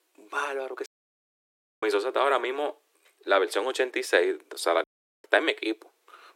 válvalo que Sammy Sosa está ahora mismo, la versión 86, o sea, carta está en mi equipo